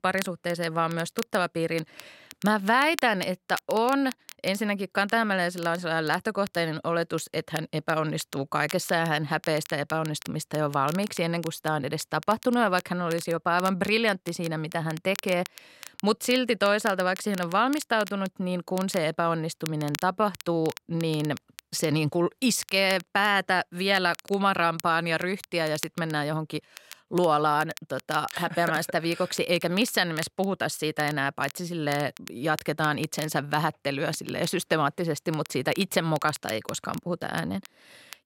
parisuhteeseen, vaan myös tuttava piiriin. Mä väitän, että on, Ensinnäkin kantajamäläisellä on sellainen lähtökohtainen oletus, että hän epäonnistuu kaikessa ja hän häpee sitä epäonnistumista jo valmiiksi ennen kuin sitä on edes tapahtunut. Ja vaikka hän olisi jopa aivan briljantti siinä, mitä hän tekee, mutta silti toisaalta vaikka siihen on valmistautunut, niin kun se epäonnistuminen tapahtuu, niin se niin kuin iskee päätä vielä kumarampaan ja ryhtiä ja sitten mennään johonkin luolaan tota, häpeämään sitä viikoksi, eikä missään nimessä puhuta siitä enää, paitsi sille jatketaan itsensä vähättelyä ja systemaattisesti, mutta siitä itse mokasta ei koskaan puhuta ääneen.